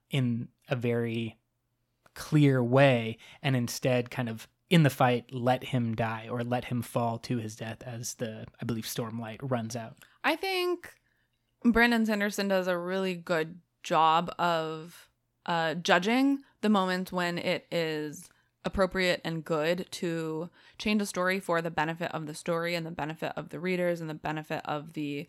in a very clear way, and instead kind of in the fight, let him die or let him fall to his death as the, I believe, stormlight runs out. I think Brandon Sanderson does a really good job of uh, judging the moment when it is Appropriate and good to change a story for the benefit of the story and the benefit of the readers and the benefit of the